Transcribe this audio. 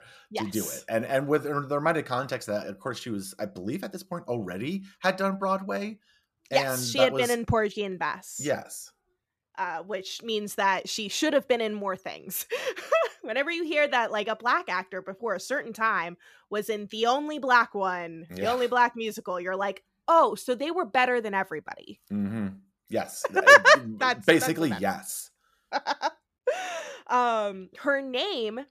yes. to do it, and and with the, the reminded context of that of course she was I believe at this point already had done Broadway, yes and she had was... been in Porgy and Bess, yes. Uh, which means that she should have been in more things. Whenever you hear that, like a black actor before a certain time was in the only black one, yeah. the only black musical, you're like, oh, so they were better than everybody. Mm-hmm. Yes, that's basically that's yes. um, her name